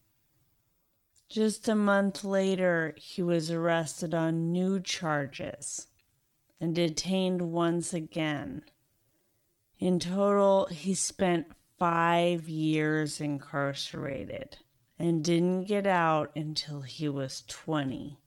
Just a month later, he was arrested on new charges and detained once again. In total, he spent 5 years incarcerated and didn't get out until he was 20.